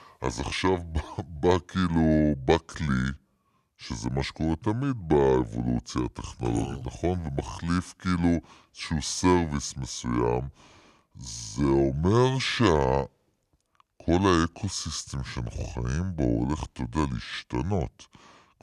אז עכשיו בא, בא כאילו, בא כלי, שזה מה שקורה תמיד באבולוציה הטכנולוגית, yeah. נכון? ומחליף כאילו איזשהו סרוויס מסוים. זה אומר שכל האקו סיסטם שאנחנו חיים בו הולך, אתה יודע, להשתנות.